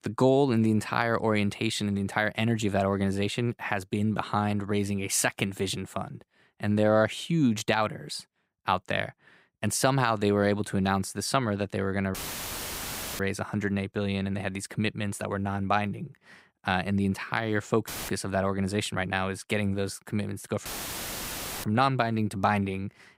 The goal and the entire orientation and the entire energy of that organization has been behind raising a second vision fund. And there are huge doubters out there. And somehow they were able to announce this summer that they were going to raise 108 billion, billion and they had these commitments that were non-binding. Uh, and the entire focus of that organization right now is getting those commitments to go from non-binding to binding,